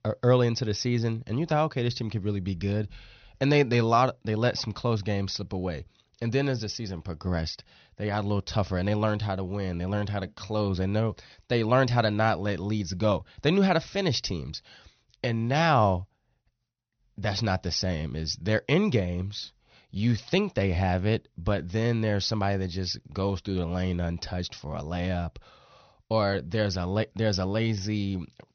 early into the season, and you thought, okay, this team could really be good. And they they lot they let some close games slip away. And then as the season progressed, they got a little tougher, and they learned how to win. They learned how to close. They know, they learned how to not let leads go. They knew how to finish teams. And now, that's not the same. Is they're in games. You think they have it, but then there's somebody that just goes through the lane untouched for a layup, or there's a there's a lazy